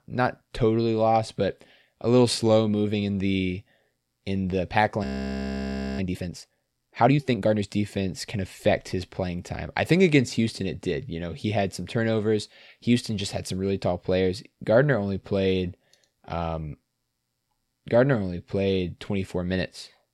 not totally lost, but a little slow moving in the in the pack line defense. How do you think Gardner's defense can affect his playing time I think against Houston it did you know he had some turnovers Houston just had some really tall players Gardner only played um, Gardner only played 24 minutes